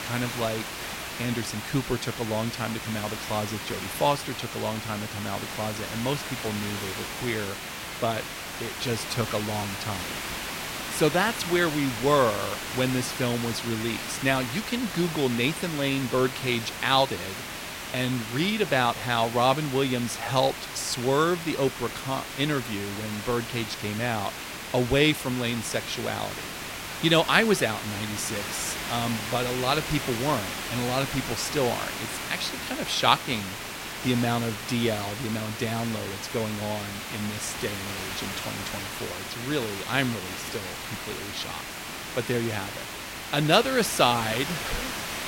kind of like Anderson Cooper took a long time to come out of the closet. Jodie Foster took a long time to come out of the closet. And most people knew they were queer, but it just took a long time. So that's where we were when this film was released. Now, you can Google Nathan Lane Birdcage Outed. And read about how Robin Williams helped swerve the Oprah interview when Birdcage came out away from Lane's sexuality. You know, I was out in 96, um, but a lot of people weren't, and a lot of people still aren't. It's actually kind of shocking the amount of DL, the amount of download that's going on in this day and age in 2024. It's really, I'm really still completely shocked. But there you have it. Another aside.